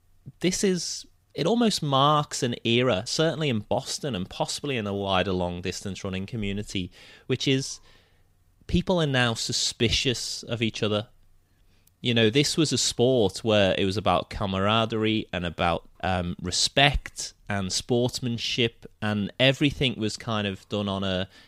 this is, it almost marks an era, certainly in boston and possibly in the wider long-distance running community, which is people are now suspicious of each other. you know, this was a sport where it was about camaraderie and about um, respect and sportsmanship and everything was kind of done on a